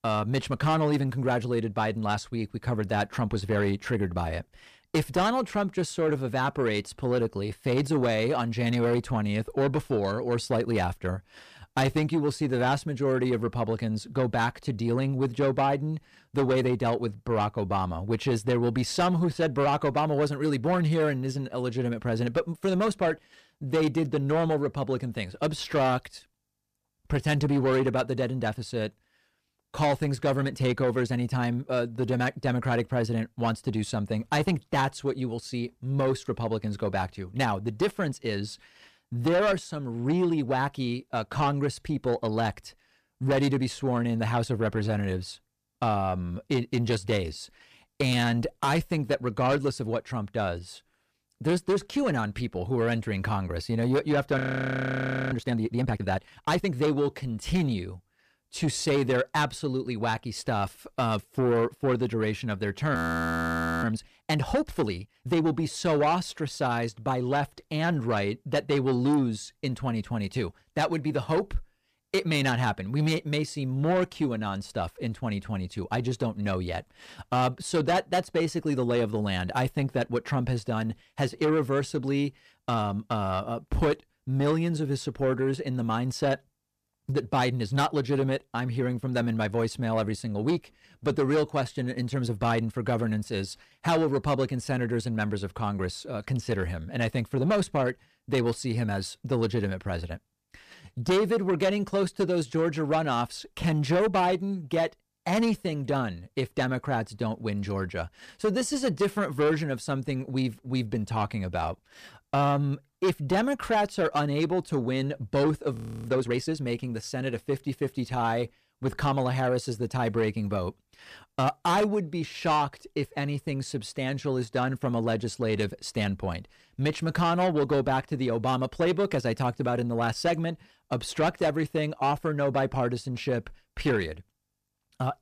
uh, Mitch McConnell even congratulated Biden last week. We covered that Trump was very triggered by it. If Donald Trump just sort of evaporates politically fades away on January twentieth or before or slightly after. I think you will see the vast majority of Republicans go back to dealing with Joe Biden the way they dealt with Barack Obama, which is there will be some who said Barack Obama wasn't really born here and isn't a legitimate president. But for the most part, they did the normal Republican things obstruct, pretend to be worried about the debt and deficit, call things government takeovers anytime uh, the Dem- Democratic president wants to do something. I think that's what you will see most Republicans go back to. Now, the difference is. There are some really wacky uh, Congress people elect ready to be sworn in the House of Representatives um, in, in just days. And I think that regardless of what Trump does, there's there's QAnon people who are entering Congress. You know, you, you have to understand the, the impact of that. I think they will continue to say their absolutely wacky stuff uh, for for the duration of their terms and hopefully. They will be so ostracized by left and right that they will lose in 2022. That would be the hope. It may not happen. We may, may see more QAnon stuff in 2022. I just don't know yet. Uh, so that that's basically the lay of the land. I think that what Trump has done has irreversibly um, uh, put millions of his supporters in the mindset that Biden is not legitimate. I'm hearing from them in my voicemail every single week. But the real question in terms of Biden for governance is how will Republican senators and members of Congress uh, consider him? And I think for the most part, they will see him as the legitimate president. David, we're getting close to those Georgia runoffs. Can Joe Biden get? anything done if democrats don't win georgia so this is a different version of something we've we've been talking about um, if democrats are unable to win both of those races making the senate a 50-50 tie with kamala harris as the tie breaking vote uh, i would be shocked if anything substantial is done from a legislative standpoint mitch mcconnell will go back to the obama playbook as i talked about in the last segment obstruct everything offer no bipartisanship period